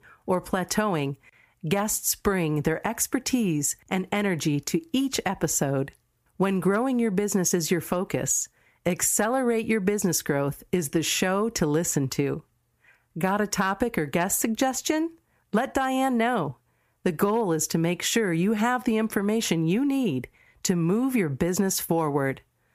or plateauing, guests bring their expertise and energy to each episode. When growing your business is your focus, accelerate your business growth is the show to listen to. Got a topic or guest suggestion? Let Diane know. The goal is to make sure you have the information you need to move your business forward.